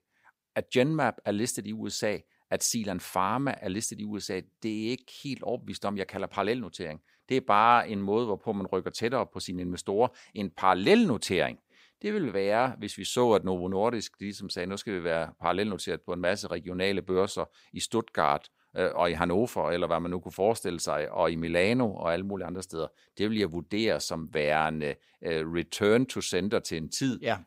At Genmap er listet i USA. At Silan Pharma er listet i USA. Det er ikke helt overbevist om, jeg kalder parallelnotering. Det er bare en måde, hvorpå man rykker tættere på sine investorer. En parallelnotering det vil være, hvis vi så, at Novo Nordisk, de som sagde, at nu skal vi være noteret på en masse regionale børser i Stuttgart, og i Hannover, eller hvad man nu kunne forestille sig, og i Milano og alle mulige andre steder, det vil jeg vurdere som værende return to center til en tid, ja,